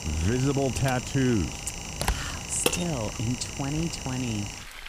visible tattoos wow still in 2020